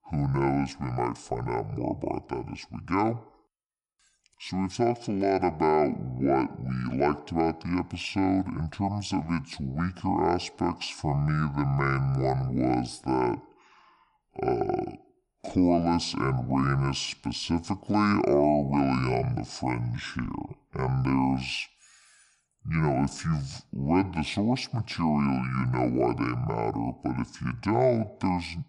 Who knows? We might find out more about that as we go. So we've talked a lot about what we liked about the episode. In terms of its weaker aspects, for me the main one was that uh, Corliss and Rhaenys specifically are really on the fringe here, and there's. You know, if you've read the source material, you know why they matter. But if you don't,